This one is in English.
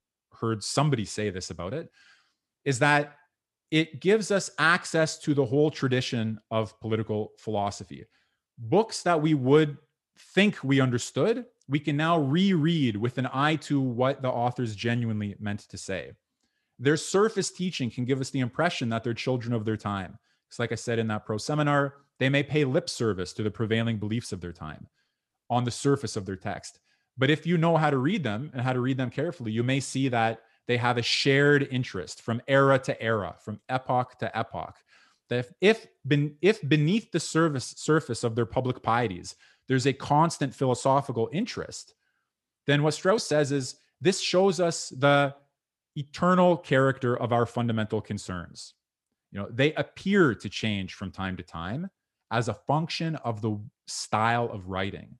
Heard somebody say this about it is that it gives us access to the whole tradition of political philosophy. Books that we would think we understood, we can now reread with an eye to what the authors genuinely meant to say. Their surface teaching can give us the impression that they're children of their time. It's like I said in that pro seminar, they may pay lip service to the prevailing beliefs of their time on the surface of their text but if you know how to read them and how to read them carefully you may see that they have a shared interest from era to era from epoch to epoch that if, if, ben, if beneath the surface, surface of their public pieties there's a constant philosophical interest then what strauss says is this shows us the eternal character of our fundamental concerns you know they appear to change from time to time as a function of the style of writing